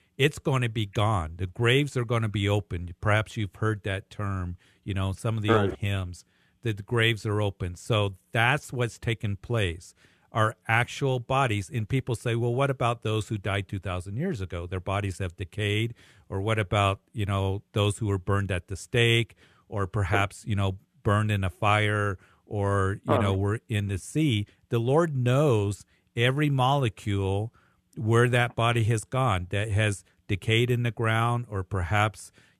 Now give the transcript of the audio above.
It's going to be gone. The graves are going to be opened. Perhaps you've heard that term, you know, some of the old uh-huh. hymns that the graves are open. So that's what's taking place. Are actual bodies, and people say, Well, what about those who died two thousand years ago? Their bodies have decayed, or what about you know those who were burned at the stake or perhaps you know burned in a fire or you um, know were in the sea? The Lord knows every molecule where that body has gone that has decayed in the ground or perhaps